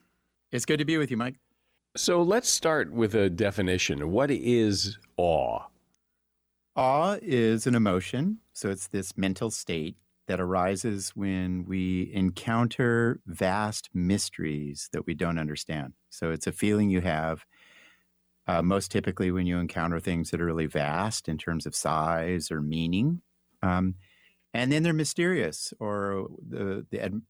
It's good to be with you, Mike. So let's start with a definition. What is awe? Awe is an emotion. So it's this mental state. That arises when we encounter vast mysteries that we don't understand. So it's a feeling you have uh, most typically when you encounter things that are really vast in terms of size or meaning, um, and then they're mysterious. Or the, the